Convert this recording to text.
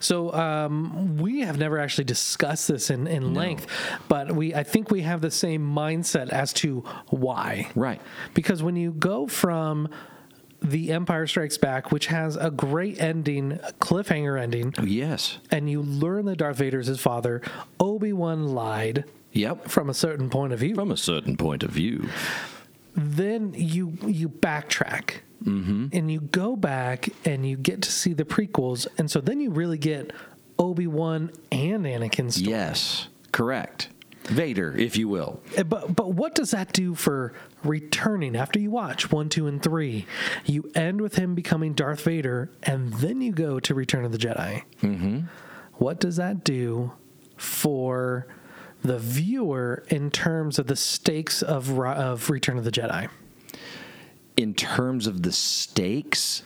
So um we have never actually discussed this in in no. length, but we I think we have the same mindset as to why. Right. Because when you go from The Empire Strikes Back, which has a great ending, cliffhanger ending, yes, and you learn that Darth Vader is his father, Obi Wan lied. Yep from a certain point of view. From a certain point of view, then you you backtrack. Mm-hmm. And you go back, and you get to see the prequels, and so then you really get Obi Wan and Anakin's story. Yes, correct. Vader, if you will. But but what does that do for returning after you watch one, two, and three? You end with him becoming Darth Vader, and then you go to Return of the Jedi. Mm-hmm. What does that do for the viewer in terms of the stakes of of Return of the Jedi? in terms of the stakes